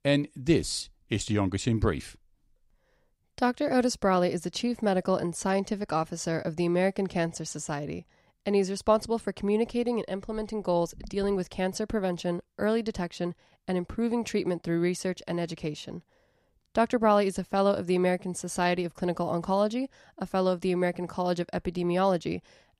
and this is the youngest in brief. Dr. Otis Brawley is the Chief Medical and Scientific Officer of the American Cancer Society, and he is responsible for communicating and implementing goals dealing with cancer prevention, early detection, and improving treatment through research and education. Dr. Brawley is a Fellow of the American Society of Clinical Oncology, a Fellow of the American College of Epidemiology,